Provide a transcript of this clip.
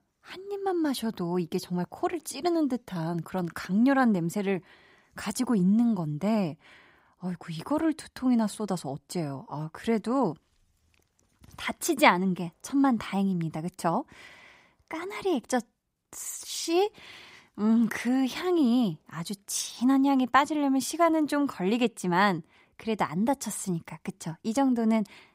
한 입만 마셔도 이게 정말 코를 찌르는 듯한 그런 강렬한 냄새를 가지고 있는 건데 어이고 이거를 두 통이나 쏟아서 어째요. 아 그래도 다치지 않은 게 천만 다행입니다. 그렇죠? 까나리 액젓 액자... 씨 음, 그 향이 아주 진한 향이 빠지려면 시간은 좀 걸리겠지만, 그래도 안 다쳤으니까, 그쵸? 이 정도는